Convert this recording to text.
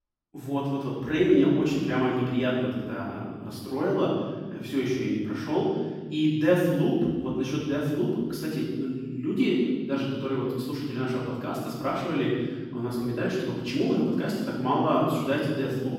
вот-вот-вот, про вот, вот. меня очень прямо неприятно тогда расстроило. Все еще я не прошел. И Death Loop, вот насчет Death Loop, кстати, люди, даже которые вот слушатели нашего подкаста, спрашивали у нас в комментариях: что, типа, почему вы на подкасте так мало обсуждаете Death